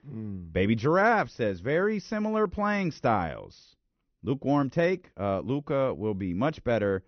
Baby Giraffe says very similar playing styles. Lukewarm take. Uh, Luca will be much better